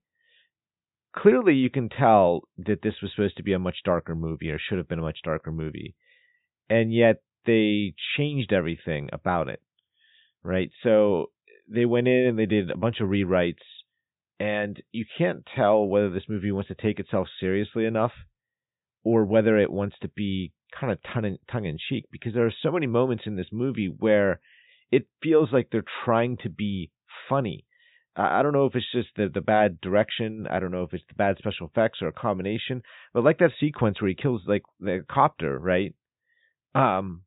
Clearly, you can tell that this was supposed to be a much darker movie or should have been a much darker movie. And yet, they changed everything about it. Right. So, they went in and they did a bunch of rewrites. And you can't tell whether this movie wants to take itself seriously enough or whether it wants to be kind of tongue in cheek because there are so many moments in this movie where it feels like they're trying to be funny i don't know if it's just the, the bad direction i don't know if it's the bad special effects or a combination but like that sequence where he kills like the copter right um